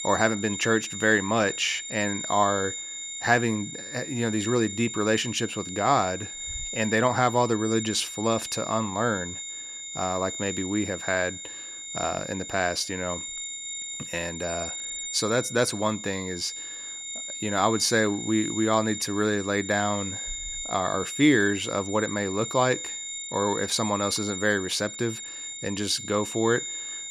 or haven't been churched very much and are having you know these really deep relationships with god and they don't have all the religious fluff to unlearn uh like maybe we have had uh in the past you know and uh so that's that's one thing is you know I would say we, we all need to really lay down our, our fears of what it may look like or if someone else isn't very receptive and just go for it.